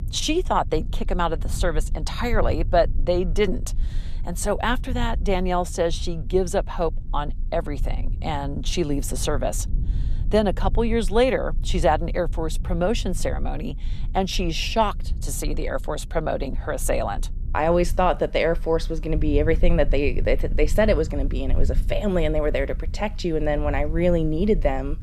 she thought they'd kick him out of the service entirely but they didn't and so after that danielle says she gives up hope on everything and she leaves the service then a couple years later she's at an air force promotion ceremony and she's shocked to see the air force promoting her assailant i always thought that the air force was going to be everything that they they, th- they said it was going to be and it was a family and they were there to protect you and then when i really needed them